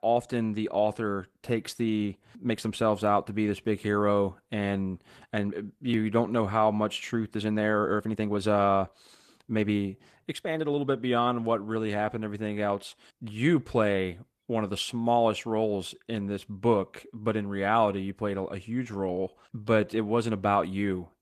often the author takes the makes themselves out to be this big hero and and you don't know how much truth is in there or if anything was uh maybe expanded a little bit beyond what really happened and everything else you play one of the smallest roles in this book, but in reality, you played a, a huge role. But it wasn't about you